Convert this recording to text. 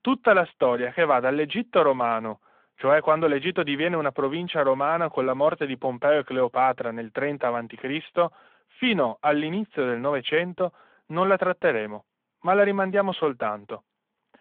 Tutta la storia che va dall'Egitto romano, cioè quando l'Egitto diviene una provincia romana con la morte di Pompeo e Cleopatra nel 30 a.C., fino all'inizio del Novecento, non la tratteremo, ma la rimandiamo soltanto.